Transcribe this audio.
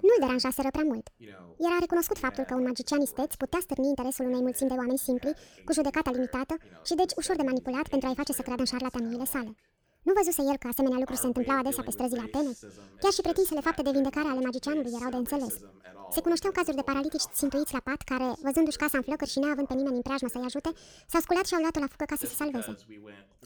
nu îl deranjaseră prea mult. Era recunoscut faptul că un magician isteț putea stârni interesul unei mulțimi de oameni simpli, cu judecata limitată și deci ușor de manipulat pentru a-i face să creadă în șarlataniile sale. Nu văzuse el că asemenea lucruri se întâmplau adesea pe străzile Atenei? Chiar și pretinsele fapte de vindecare ale magicianului erau de înțeles. Se cunoșteau cazuri de paralitici țintuiți la pat care, văzându-și casa în flăcări și neavând pe nimeni în preajmă să-i ajute, s-au sculat și au luat-o la fugă ca să se salveze.